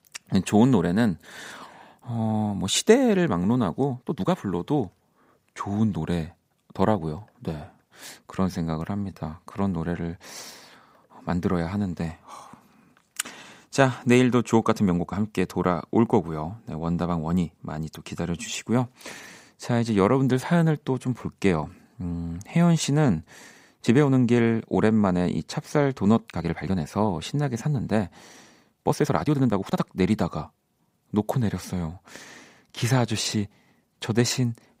좋은 노래는 어, 뭐 시대를 막론하고 또 누가 불러도 좋은 노래더라고요. 네 그런 생각을 합니다. 그런 노래를 만들어야 하는데 자 내일도 주옥 같은 명곡과 함께 돌아올 거고요. 네, 원다방 원이 많이 또 기다려주시고요. 자 이제 여러분들 사연을 또좀 볼게요. 해연 음, 씨는 집에 오는 길 오랜만에 이 찹쌀 도넛 가게를 발견해서 신나게 샀는데 버스에서 라디오 듣는다고 후다닥 내리다가 놓고 내렸어요. 기사 아저씨 저 대신